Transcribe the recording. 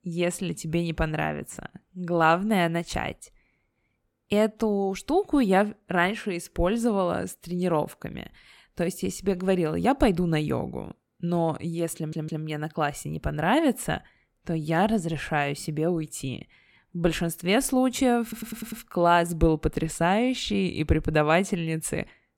если тебе не понравится. Главное начать. Эту штуку я раньше использовала с тренировками. То есть я себе говорила, я пойду на йогу, но если мне на классе не понравится, то я разрешаю себе уйти. В большинстве случаев класс был потрясающий, и преподавательницы